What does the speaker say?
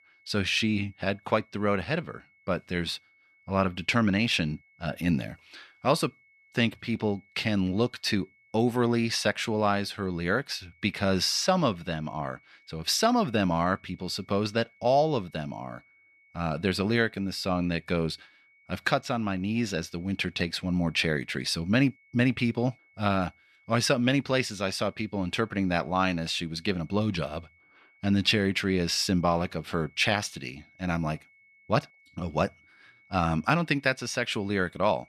So she had quite the road ahead of her, but there's a lot of determination uh, in there. I also think people can look to Overly sexualize her lyrics because some of them are. So, if some of them are, people suppose that all of them are. Uh, there's a lyric in this song that goes, I've cuts on my knees as the winter takes one more cherry tree. So, many, many people, uh, well, I saw many places I saw people interpreting that line as she was given a blowjob and the cherry tree is symbolic of her chastity. And I'm like, What? Oh, what? Um, I don't think that's a sexual lyric at all.